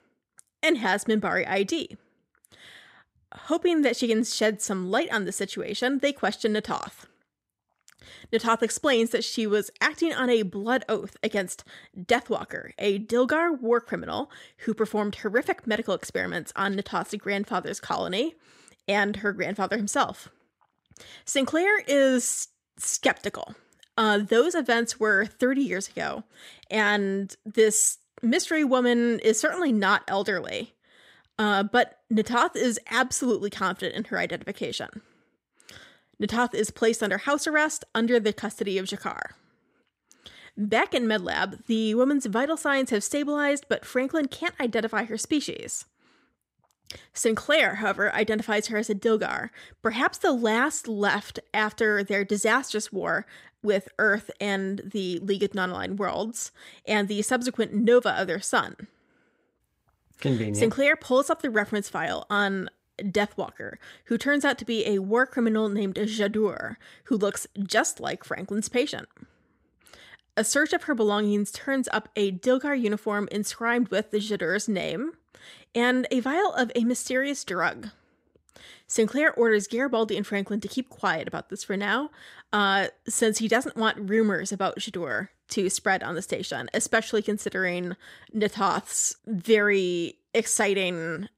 And has Minbari ID. Hoping that she can shed some light on the situation, they question Natoth. Natath explains that she was acting on a blood oath against Deathwalker, a Dilgar war criminal who performed horrific medical experiments on Natoth's grandfather's colony and her grandfather himself. Sinclair is skeptical. Uh, those events were 30 years ago, and this Mystery woman is certainly not elderly, uh, but Natath is absolutely confident in her identification. Natath is placed under house arrest under the custody of Jakar. Back in MedLab, the woman's vital signs have stabilized, but Franklin can't identify her species. Sinclair, however, identifies her as a Dilgar, perhaps the last left after their disastrous war with Earth and the League of Nonaligned Worlds, and the subsequent Nova of their son. Sinclair pulls up the reference file on Deathwalker, who turns out to be a war criminal named Jadur, who looks just like Franklin's patient. A search of her belongings turns up a Dilgar uniform inscribed with the Jadur's name. And a vial of a mysterious drug. Sinclair orders Garibaldi and Franklin to keep quiet about this for now, uh, since he doesn't want rumors about Jadur to spread on the station, especially considering Natoth's very exciting